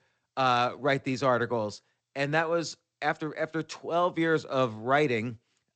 uh, write these articles and that was after after 12 years of writing